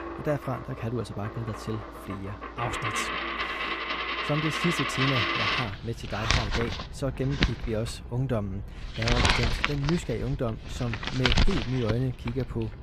og derfra der kan du altså bare give dig til flere afsnit. Som det sidste tema, jeg har med til dig her i dag, så gennemgik vi også ungdommen. Nærmere bestemt den nysgerrige ungdom, som med helt nye øjne kigger på